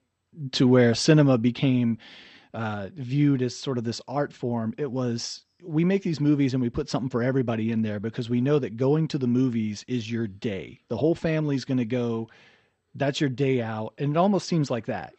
to where cinema became uh, viewed as sort of this art form, it was we make these movies and we put something for everybody in there because we know that going to the movies is your day. The whole family's going to go. That's your day out, and it almost seems like that.